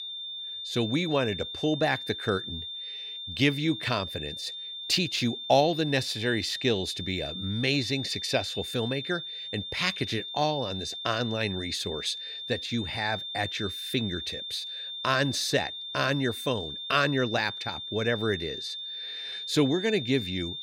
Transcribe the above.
So we wanted to pull back the curtain. Give you confidence, teach you all the necessary skills to be an amazing, successful filmmaker, and package it all on this online resource that you have at your fingertips, on set, on your phone, on your laptop, whatever it is. So, we're going to give you